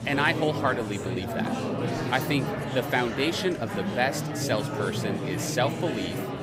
And I wholeheartedly believe that. I think the foundation of the best salesperson is self belief